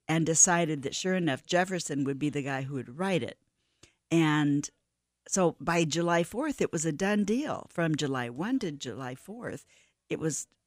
and decided that sure enough Jefferson would be the guy who would write it, and so by July fourth it was a done deal. From July one to July fourth, it was,